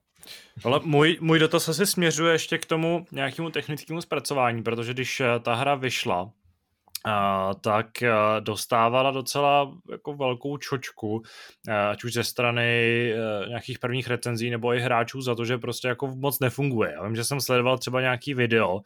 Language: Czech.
Ale můj, můj dotaz se směřuje ještě k tomu nějakému technickému zpracování, protože když ta hra vyšla, uh, tak dostávala docela jako velkou čočku, ať uh, už ze strany uh, nějakých prvních recenzí nebo i hráčů za to, že prostě jako moc nefunguje. Já vím, že jsem sledoval třeba nějaký video